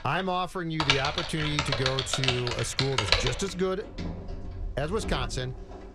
I'm offering you the opportunity to go to a school that's just as good as Wisconsin.